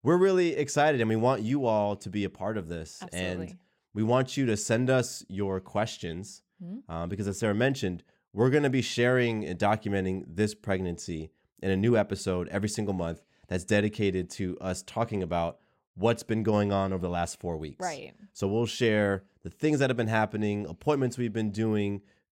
we're really excited, and we want you all to be a part of this, Absolutely. and we want you to send us your questions mm-hmm. um, because as Sarah mentioned, we're going to be sharing and documenting this pregnancy in a new episode every single month that's dedicated to us talking about. What's been going on over the last four weeks? Right. So, we'll share the things that have been happening, appointments we've been doing,